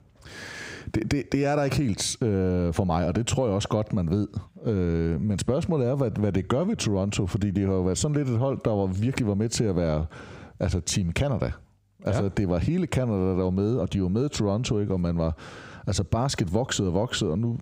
det, det er der ikke helt uh, for mig, og det tror jeg også godt, man ved. Uh, men spørgsmålet er, hvad, hvad det gør ved Toronto, fordi det har jo været sådan lidt et hold, der var, virkelig var med til at være altså Team Canada. Altså, ja. det var hele Canada, der var med, og de var med i Toronto, ikke? og man var... Altså basket vokset og vokset, og nu